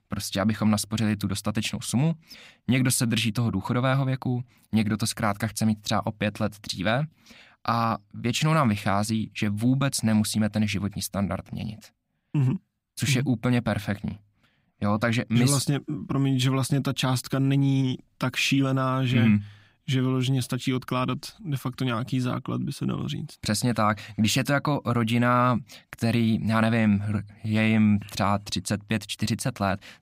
prostě abychom naspořili tu dostatečnou sumu. Někdo se drží toho důchodového věku, někdo to zkrátka chce mít třeba o pět let dříve a většinou nám vychází, že vůbec nemusíme ten životní standard měnit. Hmm což hmm. je úplně perfektní, jo, takže my... že vlastně Promiň, že vlastně ta částka není tak šílená, že hmm. že vyloženě stačí odkládat de facto nějaký základ, by se dalo říct. Přesně tak, když je to jako rodina, který, já nevím, je jim třeba 35-40 let,